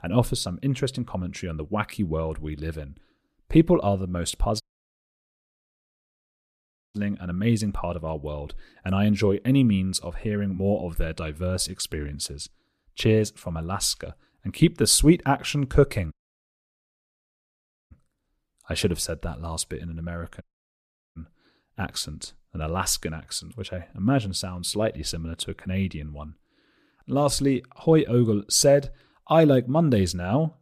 and offers some interesting commentary on the wacky world we live in. People are the most puzzling and amazing part of our world, and I enjoy any means of hearing more of their diverse experiences. Cheers from Alaska, and keep the sweet action cooking. I should have said that last bit in an American. Accent, an Alaskan accent, which I imagine sounds slightly similar to a Canadian one. And lastly, Hoy Ogle said, I like Mondays now,